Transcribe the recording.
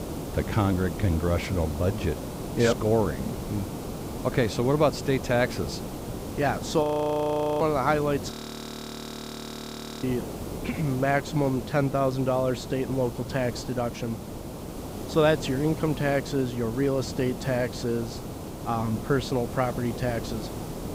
the congressional budget yep. scoring mm-hmm. okay so what about state taxes yeah so one of the highlights the maximum $10,000 state and local tax deduction. So that's your income taxes, your real estate taxes, um, personal property taxes.